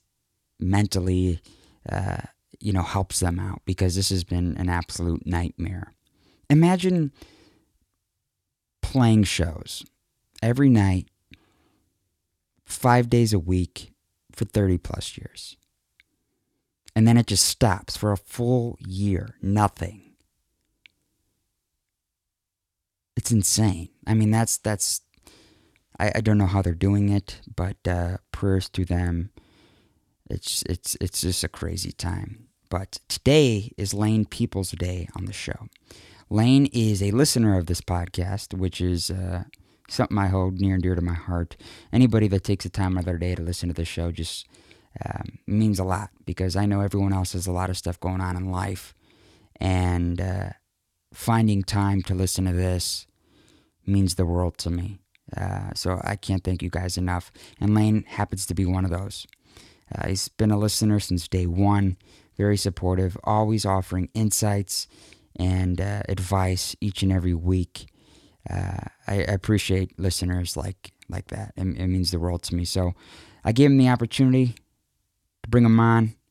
mentally. Uh, you know, helps them out because this has been an absolute nightmare. Imagine playing shows. Every night, five days a week for 30 plus years. And then it just stops for a full year. Nothing. It's insane. I mean, that's, that's, I, I don't know how they're doing it, but uh, prayers to them. It's, it's, it's just a crazy time. But today is Lane People's Day on the show. Lane is a listener of this podcast, which is, uh, Something I hold near and dear to my heart. Anybody that takes the time of their day to listen to this show just uh, means a lot because I know everyone else has a lot of stuff going on in life. And uh, finding time to listen to this means the world to me. Uh, so I can't thank you guys enough. And Lane happens to be one of those. Uh, he's been a listener since day one, very supportive, always offering insights and uh, advice each and every week. Uh, I, I appreciate listeners like like that. It, it means the world to me. So, I gave him the opportunity to bring him on,